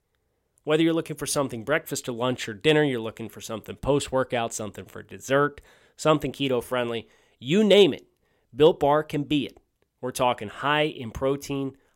Whether you're looking for something breakfast or lunch or dinner, you're looking for something post workout, something for dessert, something keto friendly, you name it. Built Bar can be it. We're talking high in protein,